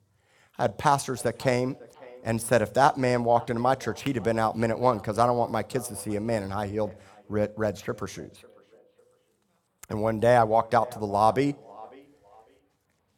I had pastors that came and said, if that man walked into my church, he'd have been out minute one because I don't want my kids to see a man in high heeled red stripper shoes. And one day I walked out to the lobby.